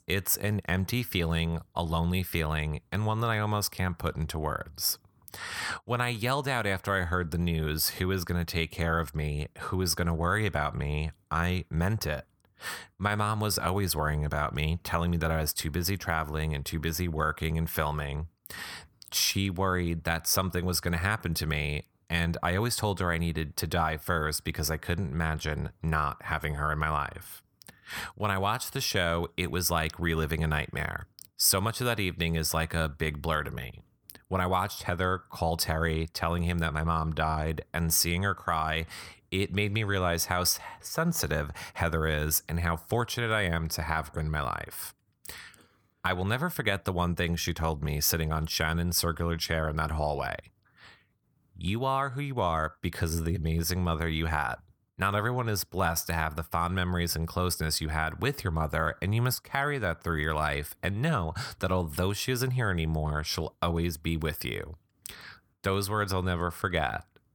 It's an empty feeling, a lonely feeling, and one that I almost can't put into words. When I yelled out after I heard the news, who is going to take care of me, who is going to worry about me, I meant it. My mom was always worrying about me, telling me that I was too busy traveling and too busy working and filming. She worried that something was going to happen to me. And I always told her I needed to die first because I couldn't imagine not having her in my life. When I watched the show, it was like reliving a nightmare. So much of that evening is like a big blur to me. When I watched Heather call Terry, telling him that my mom died, and seeing her cry, it made me realize how sensitive Heather is and how fortunate I am to have her in my life. I will never forget the one thing she told me sitting on Shannon's circular chair in that hallway. You are who you are because of the amazing mother you had. Not everyone is blessed to have the fond memories and closeness you had with your mother, and you must carry that through your life and know that although she isn't here anymore, she'll always be with you. Those words I'll never forget.